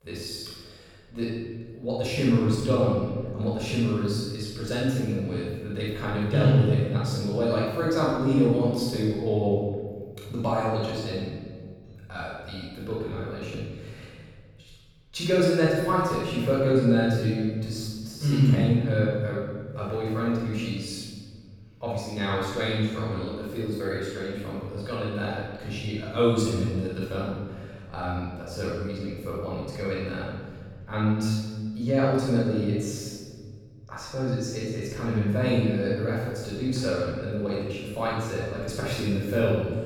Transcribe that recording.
this, that what the Shimmer has done, and what the Shimmer is is presenting them with, that they've kind of dealt mm. with it in that similar way. Like, for example, Lena wants to, or the biologist in uh, the the book Annihilation, she goes in there to fight it. She goes in there to to, to see mm. Kane, her a boyfriend who she's. Obviously now estranged from, and feels very estranged from, but has gone in there because she owes him in the the film. Um, that's her reasoning for wanting to go in there. And yeah, ultimately, it's I suppose it's it's, it's kind of in vain her, her efforts to do so and, and the way that she fights it, like especially in the film.